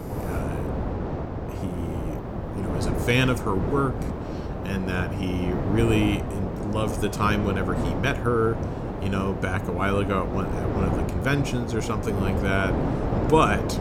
he, you know, is a fan of her work, and that he really loved the time whenever he met her, you know, back a while ago at one, at one of the conventions or something like that. But